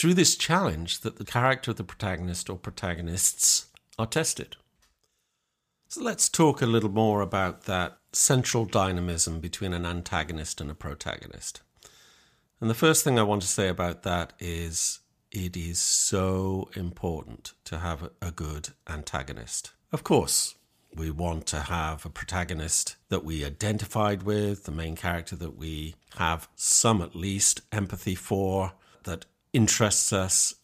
this challenge that the character of the protagonist or protagonists are tested. Let's talk a little more about that central dynamism between an antagonist and a protagonist. And the first thing I want to say about that is it is so important to have a good antagonist. Of course, we want to have a protagonist that we identified with, the main character that we have some at least empathy for, that interests us,